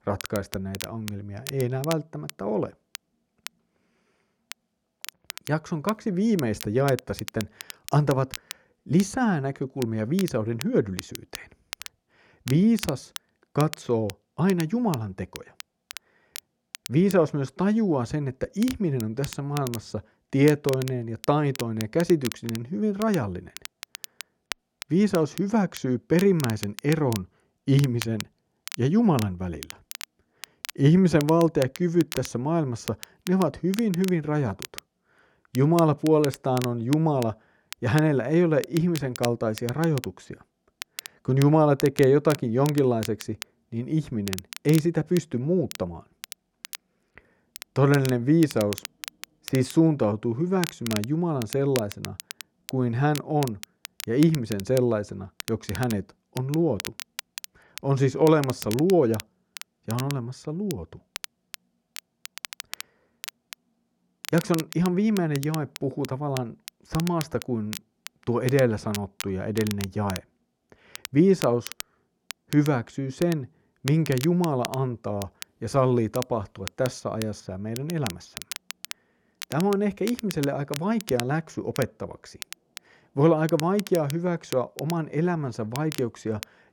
ratkaista näitä ongelmia ei enää välttämättä ole. Jakson kaksi viimeistä jaetta sitten antavat lisää näkökulmia viisauden hyödyllisyyteen. Viisas katsoo aina Jumalan tekoja. Viisaus myös tajuaa sen, että ihminen on tässä maailmassa tietoinen ja taitoinen ja käsityksinen hyvin rajallinen. Viisaus hyväksyy perimmäisen eron ihmisen ja Jumalan välillä. Ihmisen valta ja kyvyt tässä maailmassa ne ovat hyvin hyvin rajatut. Jumala puolestaan on Jumala ja hänellä ei ole ihmisen kaltaisia rajoituksia, kun Jumala tekee jotakin jonkinlaiseksi, niin ihminen ei sitä pysty muuttamaan. Todellinen viisaus siis suuntautuu hyväksymään Jumalan sellaisena kuin hän on ja ihmisen sellaisena, joksi hänet on luotu. On siis olemassa luoja ja on olemassa luotu. Jakson ihan viimeinen jae puhuu tavallaan samasta kuin tuo edellä sanottu ja edellinen jae. Viisaus hyväksyy sen, minkä Jumala antaa ja sallii tapahtua tässä ajassa ja meidän elämässämme. Tämä on ehkä ihmiselle aika vaikea läksy opettavaksi. Voi olla aika vaikeaa hyväksyä oman elämänsä vaikeuksia